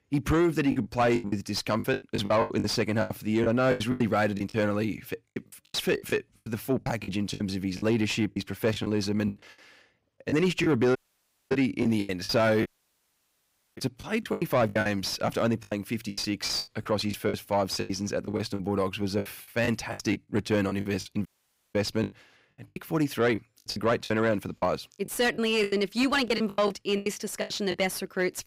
He proved that he could play with discomfort as well in the second half of the year. I know he's really rated internally, for it, just for, for for the full package in terms of his leadership, his professionalism, and and then his durability in the end. So to play twenty five games after only playing fifty six across his first five seasons at the Western Bulldogs was a fantastic return on invest, investment. And Pick 43. It's a great turnaround for the Pies. It certainly is. And if you want to get involved in this discussion, the best recruits